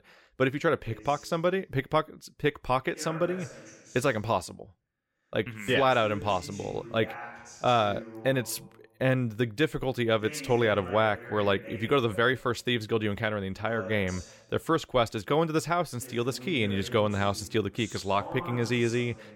But if you try to pick-pock somebody, pick-pock- pickpocket somebody, it's, like, impossible. Like, mm-hmm. flat-out yeah. impossible. Like, uh, and it's... And the difficulty of it's totally out of whack, where, like, if you go to the very first Thieves' Guild you encounter in the entire game, their first quest is, go into this house and steal this key. And you just go in the house and steal the key, because lockpicking is easy,